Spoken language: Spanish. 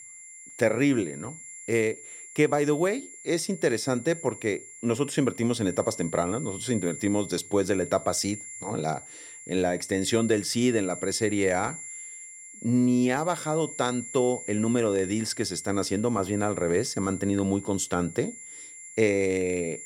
Terrible, ¿no? Eh, que, by the way, es interesante porque nosotros invertimos en etapas tempranas, nosotros invertimos después de la etapa CID, ¿no? En la en la extensión del CID, en la preserie A. Ni ha bajado tanto el número de deals que se están haciendo, más bien al revés, se ha mantenido muy constante.